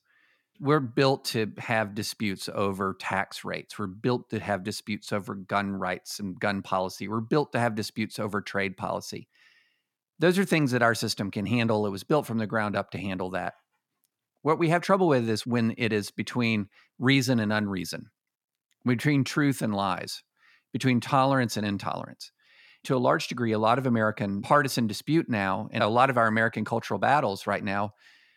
We're built to have disputes over tax rates. We're built to have disputes over gun rights and gun policy. We're built to have disputes over trade policy. Those are things that our system can handle. It was built from the ground up to handle that. What we have trouble with is when it is between reason and unreason, between truth and lies, between tolerance and intolerance. To a large degree, a lot of American partisan dispute now and a lot of our American cultural battles right now